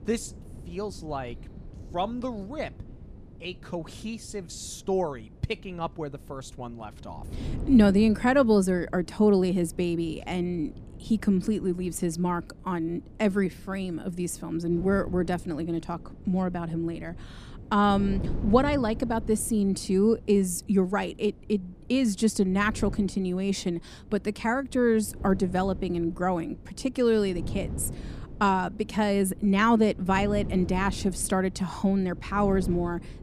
this feels like, from the rip, a cohesive story picking up where the first one left off. No, The Incredibles are, are totally his baby. And he completely leaves his mark on every frame of these films. And we're, we're definitely gonna talk more about him later. Um, what I like about this scene, too, is you're right, it it is just a natural continuation, but the characters are developing and growing, particularly the kids. Uh, because now that Violet and Dash have started to hone their powers more,